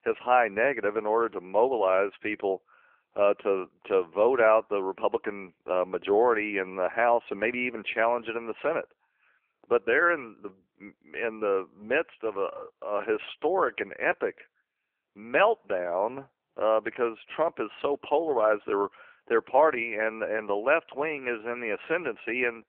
his high negative in order to mobilize people uh, to to vote out the Republican uh, majority in the House and maybe even challenge it in the Senate. But they're in the in the midst of a, a historic and epic meltdown uh, because Trump is so polarized. There were their party and and the left wing is in the ascendancy and